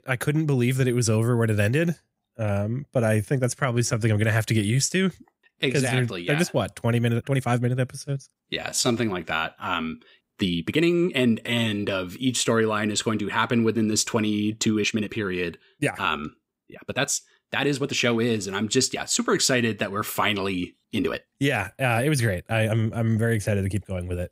I couldn't believe that it was over when it ended, um, but I think that's probably something I'm going to have to get used to. Exactly. I guess yeah. what, twenty minute twenty five minute episodes? Yeah, something like that. Um the beginning and end of each storyline is going to happen within this twenty two ish minute period. Yeah. Um yeah, but that's that is what the show is, and I'm just, yeah, super excited that we're finally into it. Yeah, uh, it was great. I, I'm I'm very excited to keep going with it.